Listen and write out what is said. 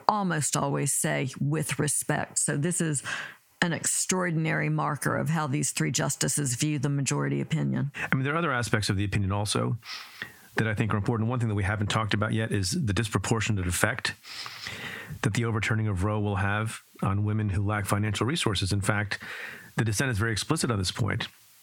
almost always say with respect. So this is an extraordinary marker of how these three justices view the majority opinion. I mean there are other aspects of the opinion also that I think are important. One thing that we haven't talked about yet is the disproportionate effect that the overturning of Roe will have on women who lack financial resources. In fact, the dissent is very explicit on this point.